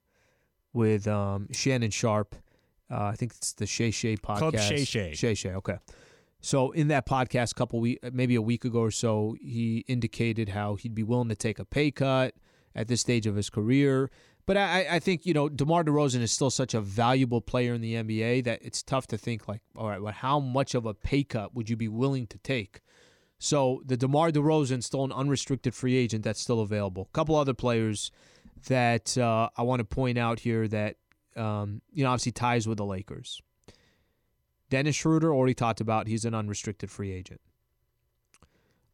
with um Shannon Sharp. Uh, I think it's the Shea Shea podcast. Called Shea Shea. Shea Shea. Okay. So in that podcast, couple we- maybe a week ago or so, he indicated how he'd be willing to take a pay cut at this stage of his career. But I, I think, you know, DeMar DeRozan is still such a valuable player in the NBA that it's tough to think like, all right, well, how much of a pay cut would you be willing to take? So the DeMar DeRozan is still an unrestricted free agent that's still available. A couple other players that uh, I want to point out here that, um, you know, obviously ties with the Lakers. Dennis Schroeder already talked about he's an unrestricted free agent.